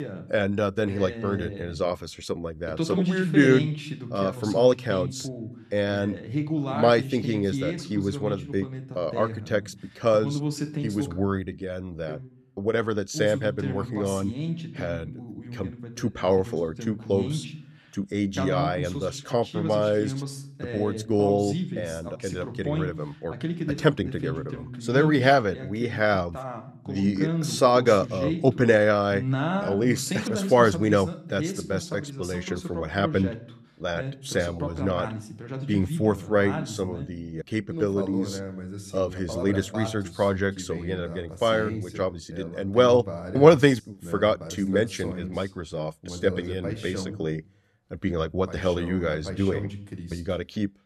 And uh, then he like burned it in his office or something like that. So a weird dude uh, from all accounts. And. My thinking is that he was one of the big uh, architects because he was worried again that whatever that Sam had been working on had become too powerful or too close to AGI and thus compromised the board's goal and ended up getting rid of him or attempting to get rid of him. So there we have it. We have the saga of OpenAI. At least as far as we know, that's the best explanation for what happened. That Sam was not. Being forthright in some of the capabilities of his latest research projects. So he ended up getting fired, which obviously didn't end well. One of the things we forgot to mention is Microsoft stepping in basically and being like, What the hell are you guys doing? You got to keep